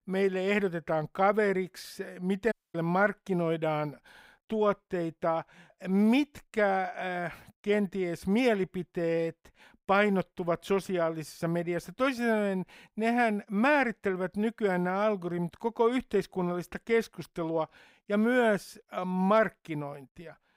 meille ehdotetaan kaveriksi, miten meille markkinoidaan tuotteita, mitkä äh, kenties mielipiteet painottuvat sosiaalisessa mediassa. Toisin sanoen, nehän määrittelevät nykyään nämä algoritmit koko yhteiskunnallista keskustelua ja myös markkinointia.